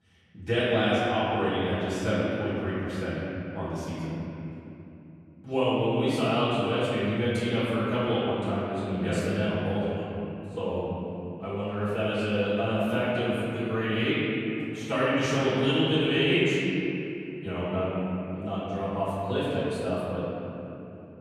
dead last, operating at just 7.3% on the season. Well, when we saw Alex Ovechkin, he got teed up for a couple of one-timers and he missed yeah. the net on both of them. So I wonder if that is a an effect of the grade eight starting to show a little bit of age, you know, not not drop off a cliff type of stuff, but